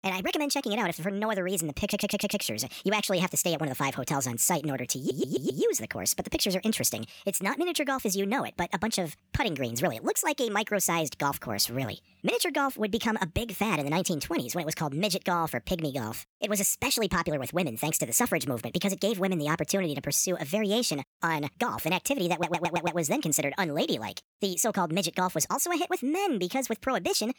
And I recommend checking it out if for no other reason the pictures. You actually have to stay at one of the five hotels on site in order to use the course, but the pictures are interesting. It's not miniature golf as you know it, but a bunch of putting greens, really. It looks like a micro sized golf course, really. Miniature golf would become a big fad in the 1920s when it was called midget golf or pygmy golf. It was especially popular with women thanks to the suffrage movement because it gave women the opportunity to pursue a variation on golf, an activity that was then considered unladylike. The so called midget golf was also a hit with men because, with prohibition,